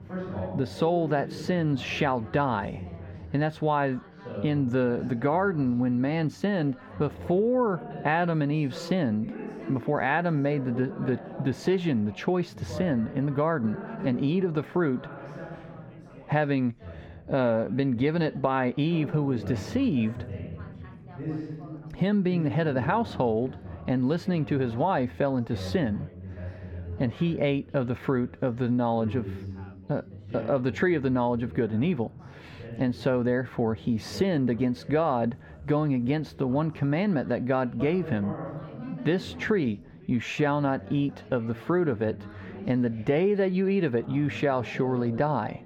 the soul that sins shall die. And that's why in the, the garden, when man sinned, before Adam and Eve sinned, before Adam made the, de- the decision, the choice to sin in the garden and eat of the fruit, having uh, been given it by Eve, who was deceived, him being the head of the household and listening to his wife fell into sin and he ate of the fruit of the knowledge of uh, of the tree of the knowledge of good and evil and so therefore he sinned against god going against the one commandment that god gave him this tree you shall not eat of the fruit of it and the day that you eat of it you shall surely die